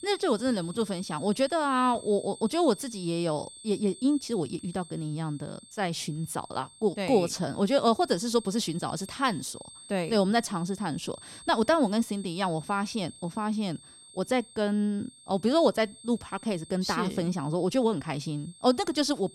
那这我真的忍不住分享。我觉得啊，我我我觉得我自己也有，也也因其实我也遇到跟你一样的在寻找啦过过程。我觉得呃，或者是说不是寻找，是探索。对对，我们在尝试探索。那我当我跟 Cindy 一样，我发现，我发现。我在跟哦，比如说我在录 p c a s t 跟大家分享说，我觉得我很开心哦，那个就是我